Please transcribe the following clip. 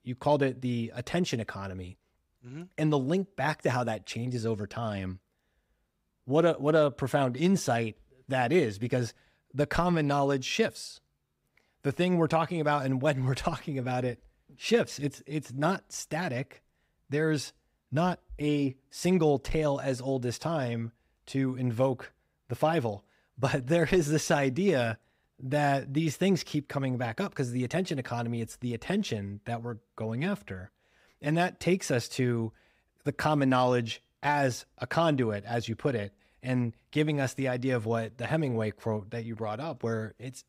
You called it the attention economy. Mm-hmm. And the link back to how that changes over time, what a what a profound insight that is, because the common knowledge shifts. The thing we're talking about and when we're talking about it shifts. It's, it's not static. There's not a single tale as old as time to invoke the five. But there is this idea that these things keep coming back up because the attention economy it's the attention that we're going after and that takes us to the common knowledge as a conduit as you put it and giving us the idea of what the hemingway quote that you brought up where it's